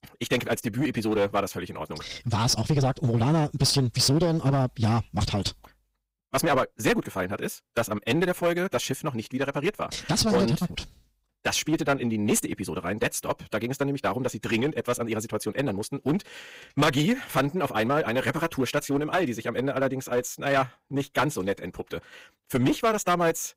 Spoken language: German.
Ich denke, als Debütepisode war das völlig in Ordnung. War es auch, wie gesagt, um Rolana ein bisschen, wieso denn, aber ja, macht halt. Was mir aber sehr gut gefallen hat, ist, dass am Ende der Folge das Schiff noch nicht wieder repariert war. Das war in und der Tat mal gut. Das spielte dann in die nächste Episode rein, Dead Stop. Da ging es dann nämlich darum, dass sie dringend etwas an ihrer Situation ändern mussten. Und Magie fanden auf einmal eine Reparaturstation im All, die sich am Ende allerdings als, naja, nicht ganz so nett entpuppte. Für mich war das damals